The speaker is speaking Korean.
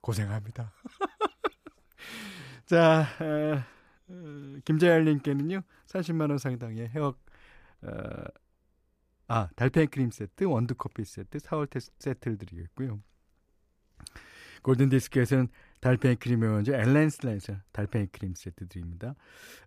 고생합니다. 자 어, 김재열님께는요 4 0만원 상당의 헤어 어, 아 달팽이 크림 세트, 원두 커피 세트, 타월 테스, 세트를 드리겠고요. 골든디스크에서는 달팽이 크림의 원조 엘렌 슬라이서 달팽이 크림 세트 드립니다.